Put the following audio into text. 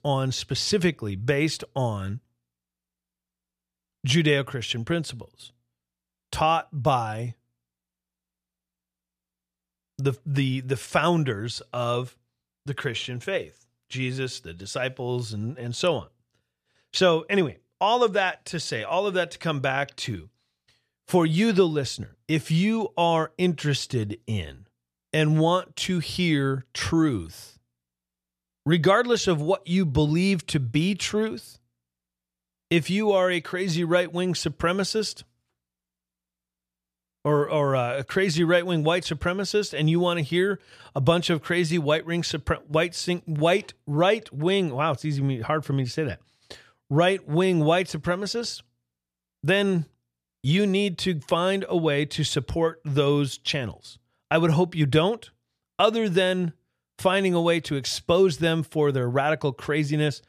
on specifically based on. Judeo-Christian principles taught by the, the the founders of the Christian faith Jesus the disciples and and so on so anyway all of that to say all of that to come back to for you the listener if you are interested in and want to hear truth regardless of what you believe to be truth if you are a crazy right wing supremacist, or, or a crazy right wing white supremacist, and you want to hear a bunch of crazy white wing white right wing wow, it's easy hard for me to say that right wing white supremacists, then you need to find a way to support those channels. I would hope you don't, other than finding a way to expose them for their radical craziness